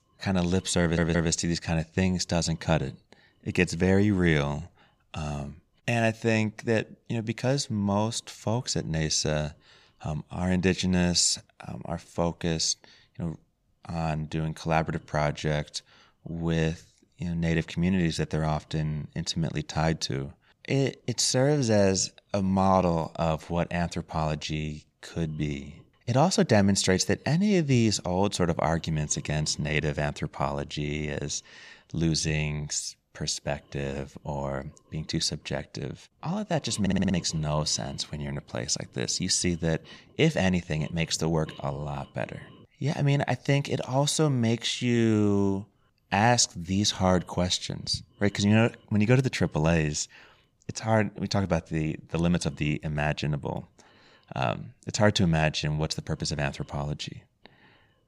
kind of lip service to these kind of things doesn't cut it. It gets very real. Um, and I think that you know because most folks at NASA um, are indigenous, um, are focused you know on doing collaborative projects with you know native communities that they're often intimately tied to it It serves as a model of what anthropology could be It also demonstrates that any of these old sort of arguments against native anthropology as losing perspective or being too subjective. All of that just makes no sense when you're in a place like this. You see that if anything, it makes the work a lot better. Yeah, I mean, I think it also makes you ask these hard questions, right because you know when you go to the AAA's, it's hard we talk about the the limits of the imaginable. Um, it's hard to imagine what's the purpose of anthropology